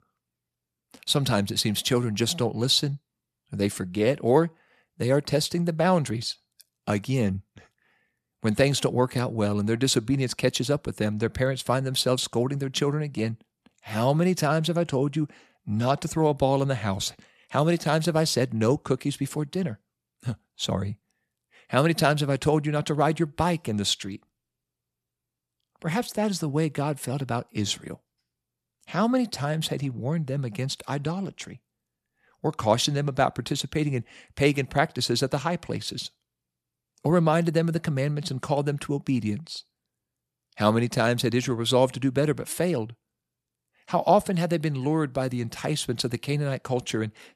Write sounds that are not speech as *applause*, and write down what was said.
Sometimes it seems children just don't listen, they forget, or they are testing the boundaries again. When things don't work out well and their disobedience catches up with them, their parents find themselves scolding their children again. How many times have I told you not to throw a ball in the house? How many times have I said no cookies before dinner? *laughs* Sorry. How many times have I told you not to ride your bike in the street? Perhaps that is the way God felt about Israel. How many times had He warned them against idolatry, or cautioned them about participating in pagan practices at the high places, or reminded them of the commandments and called them to obedience? How many times had Israel resolved to do better but failed? How often had they been lured by the enticements of the Canaanite culture and